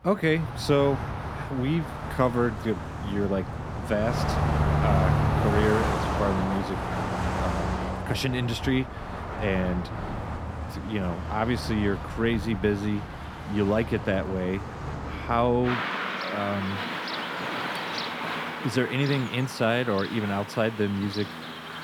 okay so we've covered the, your like vast uh, career so far in the music uh, percussion industry and you know obviously you're crazy busy you like it that way. How um, is there anything inside or even outside the music